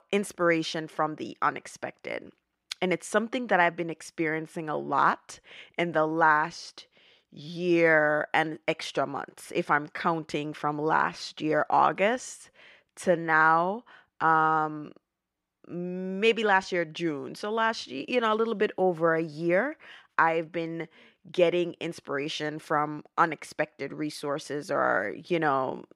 inspiration from the unexpected. And it's something that I've been experiencing a lot in the last. Year and extra months, if I'm counting from last year, August, to now, um, maybe last year, June. So, last year, you know, a little bit over a year, I've been getting inspiration from unexpected resources, or, you know,